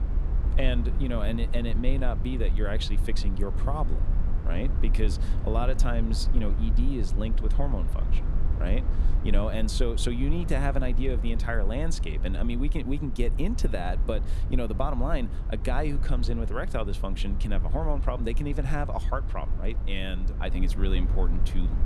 and you know and it, and it may not be that you're actually fixing your problem right because a lot of times you know ed is linked with hormone function right? You know, and so, so you need to have an idea of the entire landscape. And I mean, we can, we can get into that, but you know, the bottom line, a guy who comes in with erectile dysfunction can have a hormone problem. They can even have a heart problem, right? And I think it's really important to